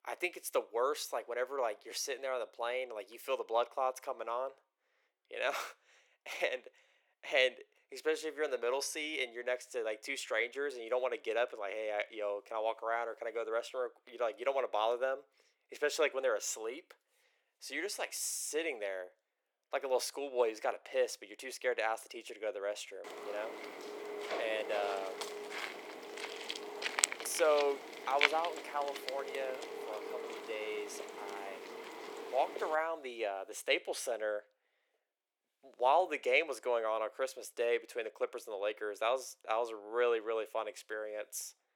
i think it's the worst like whenever like you're sitting there on the plane like you feel the blood clots coming on you know and and Especially if you're in the middle seat and you're next to like two strangers and you don't want to get up and like, hey, I, you know, can I walk around or can I go to the restroom? You like, you don't want to bother them, especially like when they're asleep. So you're just like sitting there, like a little schoolboy who's got a piss, but you're too scared to ask the teacher to go to the restroom. You know? And um, so I was out in California for a couple of days. I walked around the uh, the Staples Center. While the game was going on on Christmas Day between the Clippers and the Lakers, that was that was a really really fun experience.